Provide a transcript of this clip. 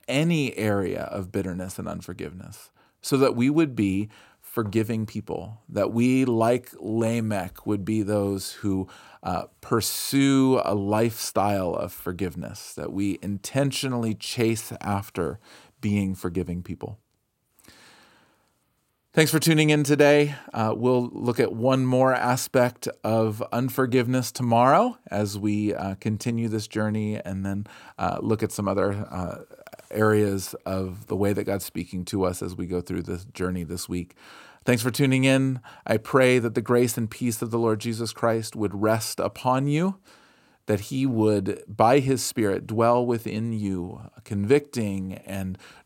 any area of bitterness and unforgiveness, so that we would be forgiving people, that we, like Lamech, would be those who uh, pursue a lifestyle of forgiveness, that we intentionally chase after being forgiving people. Thanks for tuning in today. Uh, we'll look at one more aspect of unforgiveness tomorrow as we uh, continue this journey and then uh, look at some other uh, areas of the way that God's speaking to us as we go through this journey this week. Thanks for tuning in. I pray that the grace and peace of the Lord Jesus Christ would rest upon you that he would by his spirit dwell within you convicting and